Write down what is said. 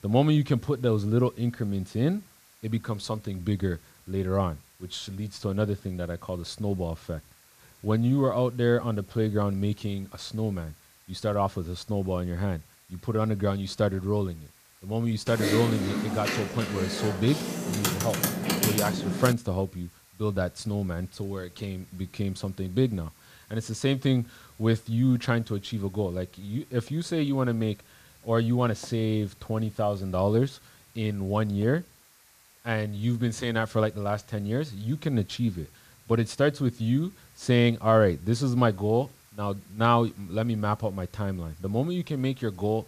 the moment you can put those little increments in it becomes something bigger later on which leads to another thing that i call the snowball effect when you are out there on the playground making a snowman you start off with a snowball in your hand you put it on the ground you started rolling it the moment you started rolling it it got to a point where it's so big you needed help so you ask your friends to help you build that snowman to where it came became something big now and it's the same thing with you trying to achieve a goal like you if you say you want to make or you want to save $20000 in one year and you've been saying that for like the last 10 years you can achieve it but it starts with you saying all right this is my goal now now let me map out my timeline the moment you can make your goal